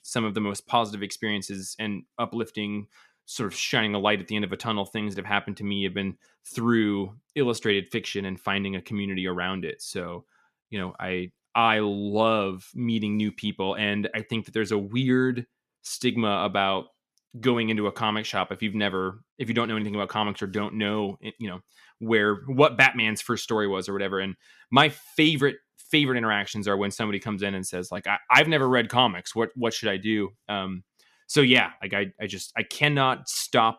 some of the most positive experiences and uplifting sort of shining a light at the end of a tunnel, things that have happened to me have been through illustrated fiction and finding a community around it. So, you know, I, I love meeting new people. And I think that there's a weird stigma about going into a comic shop if you've never, if you don't know anything about comics or don't know, you know, where, what Batman's first story was or whatever. And my favorite, favorite interactions are when somebody comes in and says, like, I, I've never read comics. What, what should I do? Um, so yeah, like I, I just, I cannot stop